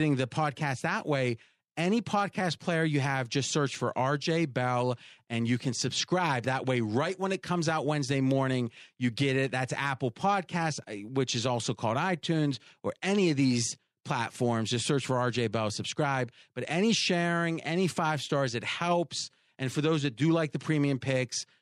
the podcast that way, any podcast player you have, just search for RJ Bell and you can subscribe. That way, right when it comes out Wednesday morning, you get it. That's Apple Podcasts, which is also called iTunes or any of these platforms. Just search for RJ Bell, subscribe. But any sharing, any five stars, it helps. And for those that do like the premium picks,